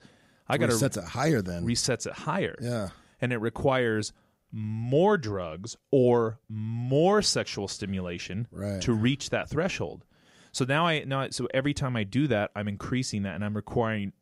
i got to resets re- it higher then resets it higher yeah and it requires more drugs or more sexual stimulation right. to reach that threshold. So now I now I, so every time I do that I'm increasing that and I'm requiring